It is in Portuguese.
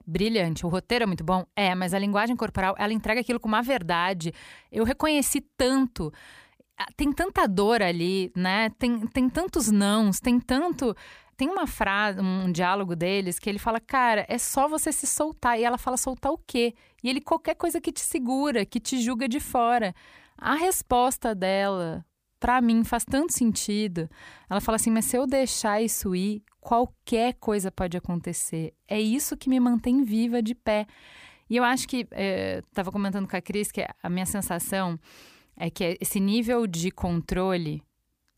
brilhante, o roteiro é muito bom, é, mas a linguagem corporal, ela entrega aquilo com uma verdade, eu reconheci tanto, tem tanta dor ali, né, tem, tem tantos nãos, tem tanto, tem uma frase, um diálogo deles, que ele fala, cara, é só você se soltar, e ela fala, soltar o quê? E ele, qualquer coisa que te segura, que te julga de fora, a resposta dela para mim, faz tanto sentido. Ela fala assim, mas se eu deixar isso ir, qualquer coisa pode acontecer. É isso que me mantém viva de pé. E eu acho que, eh, tava comentando com a Cris que a minha sensação é que esse nível de controle,